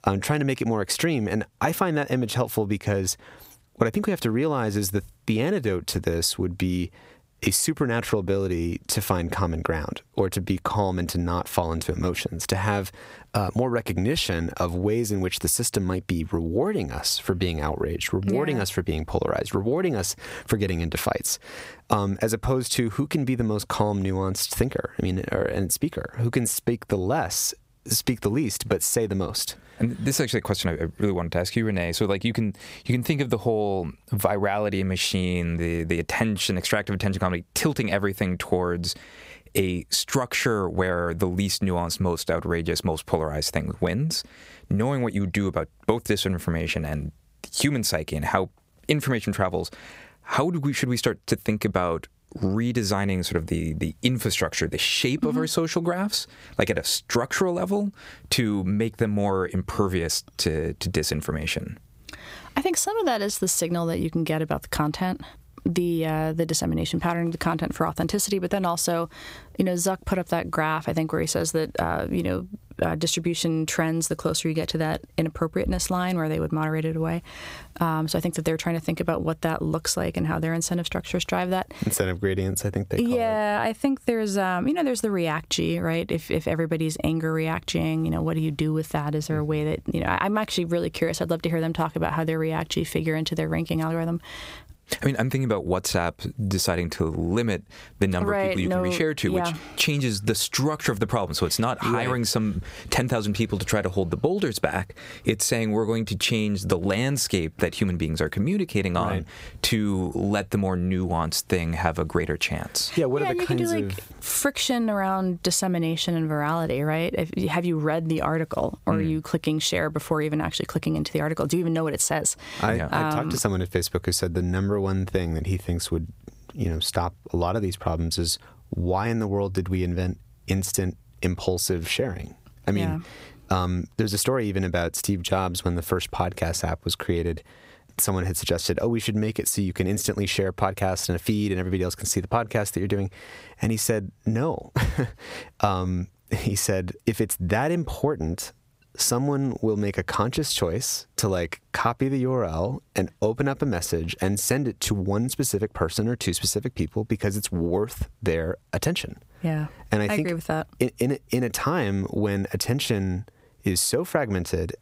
I'm um, trying to make it more extreme. And I find that image helpful because what I think we have to realize is that the antidote to this would be a supernatural ability to find common ground or to be calm and to not fall into emotions, to have. Uh, more recognition of ways in which the system might be rewarding us for being outraged, rewarding yeah. us for being polarized, rewarding us for getting into fights, um, as opposed to who can be the most calm, nuanced thinker? I mean, or, and speaker who can speak the less, speak the least, but say the most? And this is actually a question I really wanted to ask you, Renee. So, like, you can you can think of the whole virality machine, the the attention, extractive attention, comedy, tilting everything towards a structure where the least nuanced, most outrageous, most polarized thing wins. Knowing what you do about both disinformation and human psyche and how information travels, how do we, should we start to think about redesigning sort of the, the infrastructure, the shape mm-hmm. of our social graphs, like at a structural level, to make them more impervious to, to disinformation? I think some of that is the signal that you can get about the content, the, uh, the dissemination pattern, the content for authenticity, but then also... You know, Zuck put up that graph, I think, where he says that, uh, you know, uh, distribution trends, the closer you get to that inappropriateness line where they would moderate it away. Um, so I think that they're trying to think about what that looks like and how their incentive structures drive that. Incentive gradients, I think they call Yeah, it. I think there's, um, you know, there's the react G, right? If, if everybody's anger reacting, you know, what do you do with that? Is there a way that, you know, I'm actually really curious. I'd love to hear them talk about how their react G figure into their ranking algorithm. I mean, I'm thinking about WhatsApp deciding to limit the number right, of people you no, can reshare to, yeah. which changes the structure of the problem. So it's not hiring right. some 10,000 people to try to hold the boulders back. It's saying we're going to change the landscape that human beings are communicating on right. to let the more nuanced thing have a greater chance. Yeah, what yeah, are the kinds like- of friction around dissemination and virality right if, have you read the article or are mm. you clicking share before even actually clicking into the article do you even know what it says I, um, I talked to someone at facebook who said the number one thing that he thinks would you know, stop a lot of these problems is why in the world did we invent instant impulsive sharing i mean yeah. um, there's a story even about steve jobs when the first podcast app was created someone had suggested oh we should make it so you can instantly share a podcast in a feed and everybody else can see the podcast that you're doing and he said, "No." um, he said, "If it's that important, someone will make a conscious choice to like copy the URL and open up a message and send it to one specific person or two specific people because it's worth their attention." Yeah, and I, I think agree with that. In in a, in a time when attention is so fragmented